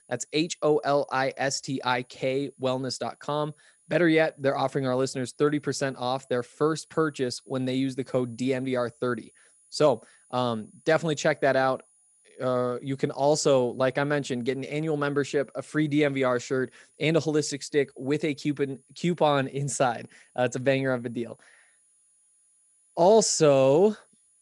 that's h-o-l-i-s-t-i-k-wellness.com better yet they're offering our listeners 30% off their first purchase when they use the code dmvr30 so um, definitely check that out uh, you can also like i mentioned get an annual membership a free dmvr shirt and a holistic stick with a coupon coupon inside uh, it's a banger of a deal